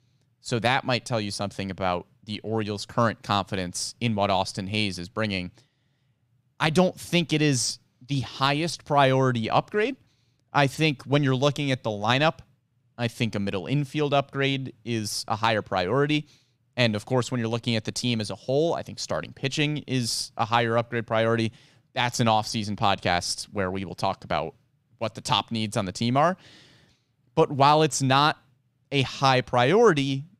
So that might tell you something about the Orioles' current confidence in what Austin Hayes is bringing. I don't think it is the highest priority upgrade. I think when you're looking at the lineup, I think a middle infield upgrade is a higher priority and of course when you're looking at the team as a whole I think starting pitching is a higher upgrade priority. That's an off-season podcast where we will talk about what the top needs on the team are. But while it's not a high priority,